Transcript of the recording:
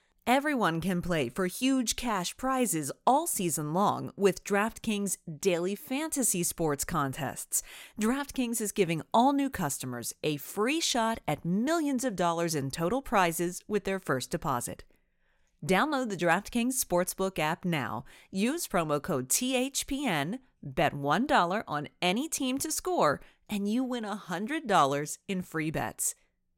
Everyone can play for huge cash prizes all season long with DraftKings daily fantasy sports contests. DraftKings is giving all new customers a free shot at millions of dollars in total prizes with their first deposit. Download the DraftKings Sportsbook app now. Use promo code THPN bet $1 on any team to score and you win $100 in free bets